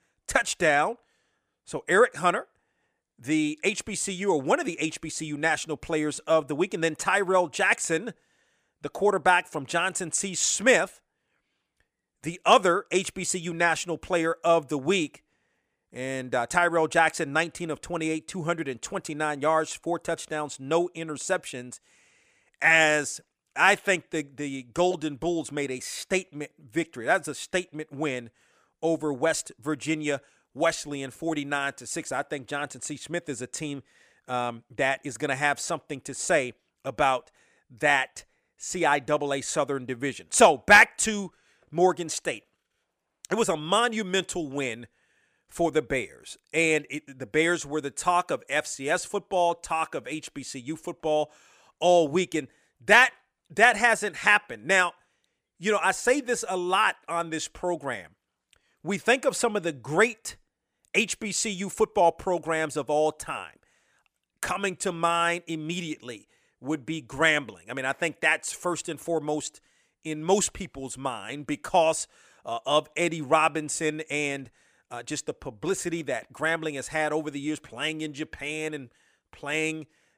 touchdown. So Eric Hunter, the HBCU or one of the HBCU national players of the week, and then Tyrell Jackson, the quarterback from Johnson C. Smith, the other HBCU national player of the week. And uh, Tyrell Jackson, 19 of 28, 229 yards, four touchdowns, no interceptions. As I think the, the Golden Bulls made a statement victory. That's a statement win over West Virginia Wesley Wesleyan, 49 to 6. I think Johnson C. Smith is a team um, that is going to have something to say about that CIAA Southern Division. So back to Morgan State. It was a monumental win. For the Bears, and it, the Bears were the talk of FCS football, talk of HBCU football, all weekend. That that hasn't happened. Now, you know, I say this a lot on this program. We think of some of the great HBCU football programs of all time. Coming to mind immediately would be Grambling. I mean, I think that's first and foremost in most people's mind because uh, of Eddie Robinson and. Uh, just the publicity that Grambling has had over the years, playing in Japan and playing,